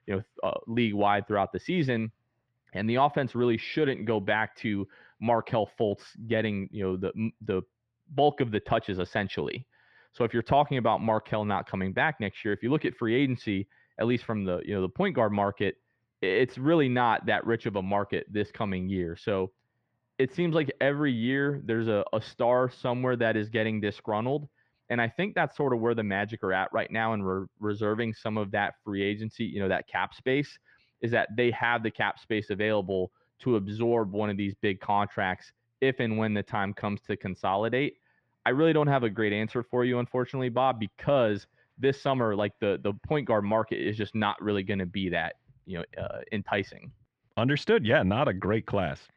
you know, uh, league wide throughout the season. And the offense really shouldn't go back to Markel Fultz getting, you know, the the bulk of the touches, essentially. So if you're talking about Markel not coming back next year, if you look at free agency, at least from the you know the point guard market, it's really not that rich of a market this coming year. So it seems like every year there's a, a star somewhere that is getting disgruntled. And I think that's sort of where the magic are at right now, and we're reserving some of that free agency, you know, that cap space is that they have the cap space available to absorb one of these big contracts if and when the time comes to consolidate i really don't have a great answer for you unfortunately bob because this summer like the, the point guard market is just not really going to be that you know uh, enticing understood yeah not a great class